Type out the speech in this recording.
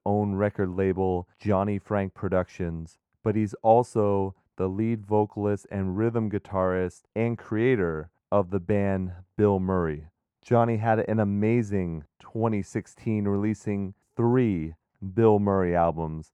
own record label, Johnny Frank Productions, but he's also the lead vocalist and rhythm guitarist and creator of the band Bill Murray. Johnny had an amazing 2016 releasing three. Bill Murray albums,